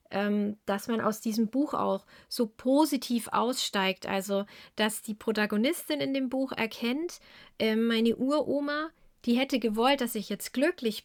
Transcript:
ähm, dass man aus diesem Buch auch so positiv aussteigt. also dass die Protagonistin in dem Buch erkennt, äh, Meine Uroma, die hätte gewollt, dass ich jetzt glücklich